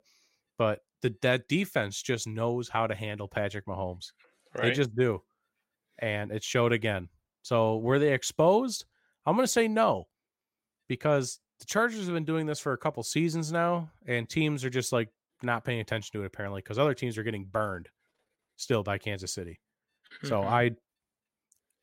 but the that defense just knows how to handle patrick mahomes right. they just do and it showed again so were they exposed i'm going to say no because the chargers have been doing this for a couple seasons now and teams are just like not paying attention to it apparently because other teams are getting burned Still by Kansas City, so